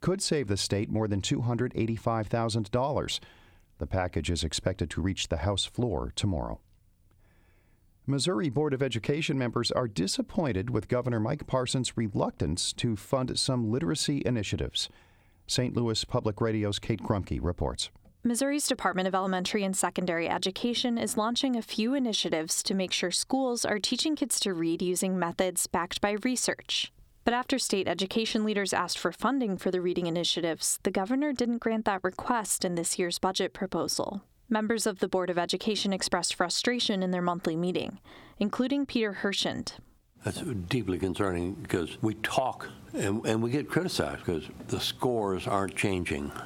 could save the state more than $285,000. The package is expected to reach the House floor tomorrow. Missouri Board of Education members are disappointed with Governor Mike Parsons' reluctance to fund some literacy initiatives. St. Louis Public Radio's Kate Grumke reports. Missouri's Department of Elementary and Secondary Education is launching a few initiatives to make sure schools are teaching kids to read using methods backed by research. But after state education leaders asked for funding for the reading initiatives, the governor didn't grant that request in this year's budget proposal. Members of the board of education expressed frustration in their monthly meeting, including Peter Herschend. That's deeply concerning because we talk and, and we get criticized because the scores aren't changing,